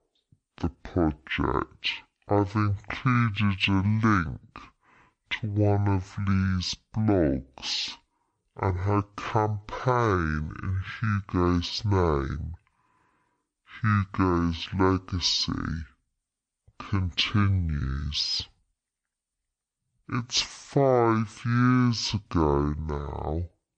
the project, I've included a link to one of Lee's blogs and her campaign in Hugo's name, Hugo's Legacy, continues. It's five years ago now